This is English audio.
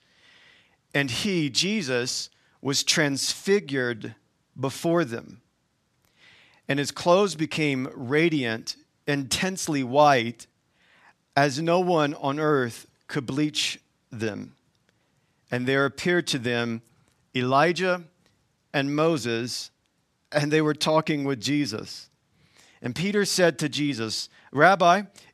And he, Jesus, was transfigured before them. And his clothes became radiant, intensely white, as no one on earth could bleach them. And there appeared to them Elijah and Moses, and they were talking with Jesus. And Peter said to Jesus, Rabbi,